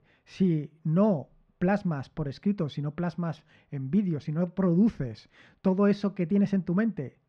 si no... Plasmas por escrito, si no plasmas en vídeo, si no produces todo eso que tienes en tu mente